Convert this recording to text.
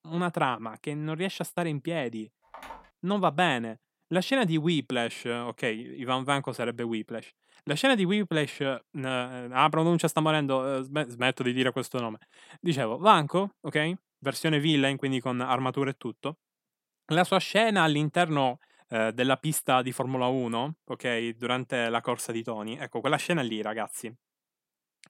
una trama che non riesce a stare in piedi. Non va bene. La scena di Whiplash. Ok, Ivan Vanko sarebbe Whiplash. La scena di Whiplash. Ah, uh, pronuncia sta morendo. Uh, smetto di dire questo nome. Dicevo, Vanko, ok, versione villain, quindi con armatura e tutto. La sua scena all'interno della pista di Formula 1, ok, durante la corsa di Tony. Ecco, quella scena lì, ragazzi.